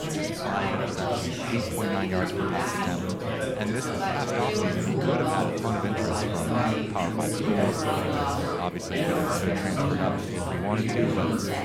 just five interceptions, eight point nine yards per pass attempt. And this past off season, he could have had a ton of interest from Power Five schools. Obviously, could have could have transferred up if he wanted to, but